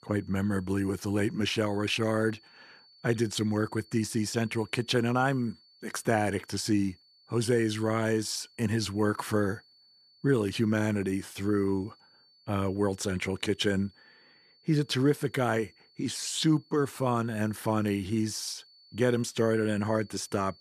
quite memorably with the late Michelle Richard. I did some work with DC Central Kitchen, and I'm ecstatic to see Jose's rise in his work for really humanity through uh World Central Kitchen. He's a terrific guy. He's super fun and funny. He's get him started and hard to stop.